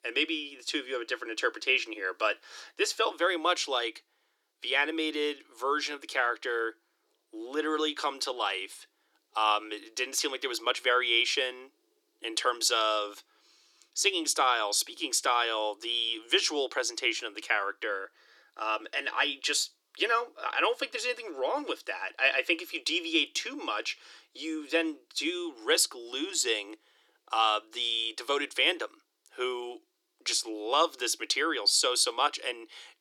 and maybe the two of you have a different interpretation here, but this felt very much like the animated version of the character literally come to life. Um, it didn't seem like there was much variation in terms of singing style, speaking style, the visual presentation of the character, um, and I just you know I don't think there's anything wrong with that. I, I think if you deviate too much. You then do risk losing uh, the devoted fandom who just love this material so so much, and